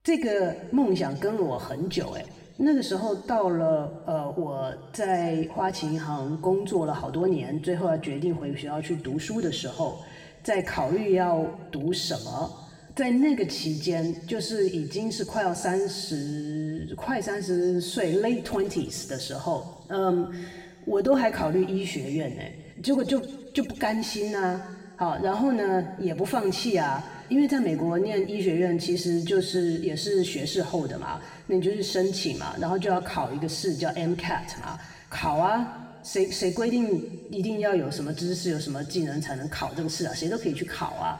这个梦想跟了我很久、欸。诶，那个时候到了呃，我在花旗银行工作了好多年，最后要决定回学校去读书的时候，在考虑要读什么。在那个期间，就是已经是快要三十，快三十岁 （late twenties） 的时候。嗯、um,，我都还考虑医学院呢，结果就就不甘心呐、啊。好，然后呢也不放弃啊，因为在美国念医学院其实就是也是学士后的嘛，那你就是申请嘛，然后就要考一个试叫 MCAT 嘛，考啊，谁谁规定一定要有什么知识、有什么技能才能考这个试啊？谁都可以去考啊